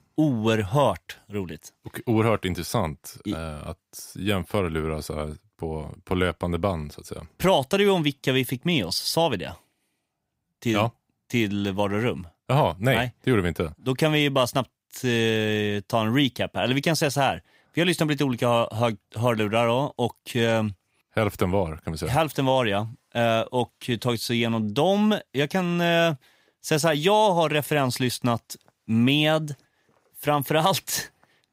Oerhört roligt. Och oerhört intressant eh, att jämföra och lura så här på, på löpande band så att säga. Pratade vi om vilka vi fick med oss? Sa vi det? Till, ja. Till vardera rum? Jaha, nej, nej det gjorde vi inte. Då kan vi bara snabbt eh, ta en recap här. Eller vi kan säga så här. Vi har lyssnat på lite olika hörlurar och... Hälften var kan vi säga. Hälften var ja. Och tagit sig igenom dem. Jag kan säga så här, jag har referenslyssnat med framförallt